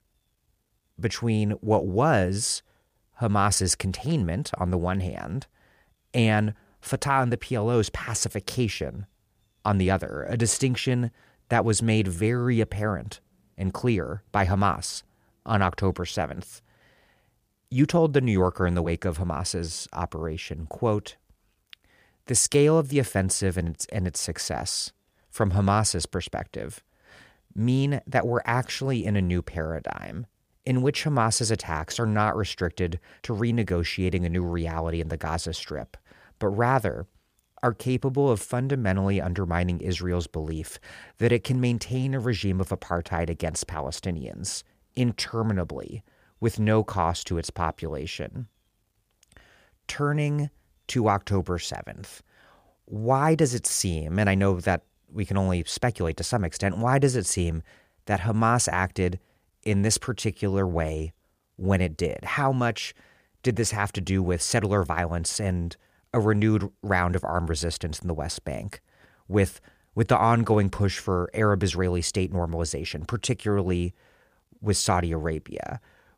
between what was hamas's containment on the one hand and fatah and the plo's pacification on the other, a distinction that was made very apparent and clear by hamas on october 7th. you told the new yorker in the wake of hamas's operation, quote, the scale of the offensive and its, and its success, from Hamas's perspective, mean that we're actually in a new paradigm in which Hamas's attacks are not restricted to renegotiating a new reality in the Gaza Strip, but rather are capable of fundamentally undermining Israel's belief that it can maintain a regime of apartheid against Palestinians interminably with no cost to its population. Turning to October 7th, why does it seem, and I know that we can only speculate to some extent why does it seem that hamas acted in this particular way when it did how much did this have to do with settler violence and a renewed round of armed resistance in the west bank with with the ongoing push for arab israeli state normalization particularly with saudi arabia